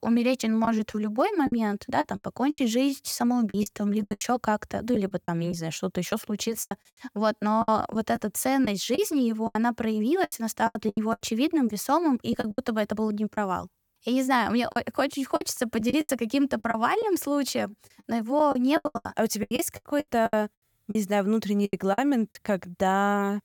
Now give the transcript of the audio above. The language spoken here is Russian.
умереть он может в любой момент, да, там, покончить жизнь самоубийством, либо еще как-то, да, либо там, я не знаю, что-то еще случится. Вот, но вот эта ценность жизни его, она проявилась, она стала для него очевидным, весомым, и как будто бы это был не провал. Я не знаю, мне очень хочется поделиться каким-то провальным случаем, но его не было. А у тебя есть какой-то, не знаю, внутренний регламент, когда